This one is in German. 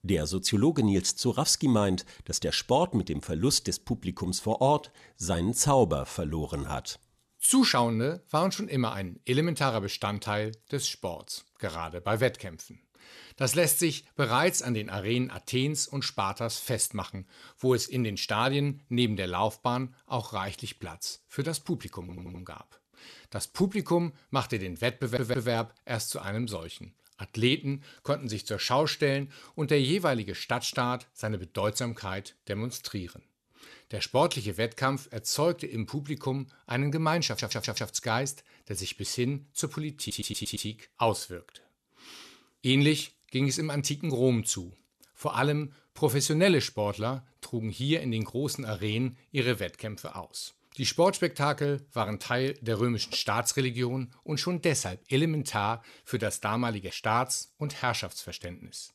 Der Soziologe Nils Zurawski meint, dass der Sport mit dem Verlust des Publikums vor Ort seinen Zauber verloren hat. Zuschauende waren schon immer ein elementarer Bestandteil des Sports, gerade bei Wettkämpfen. Das lässt sich bereits an den Arenen Athens und Spartas festmachen, wo es in den Stadien neben der Laufbahn auch reichlich Platz für das Publikum gab. Das Publikum machte den Wettbewerb erst zu einem solchen. Athleten konnten sich zur Schau stellen und der jeweilige Stadtstaat seine Bedeutsamkeit demonstrieren. Der sportliche Wettkampf erzeugte im Publikum einen Gemeinschaftsgeist, der sich bis hin zur Politik auswirkte. Ähnlich ging es im antiken Rom zu. Vor allem professionelle Sportler trugen hier in den großen Arenen ihre Wettkämpfe aus. Die Sportspektakel waren Teil der römischen Staatsreligion und schon deshalb elementar für das damalige Staats- und Herrschaftsverständnis.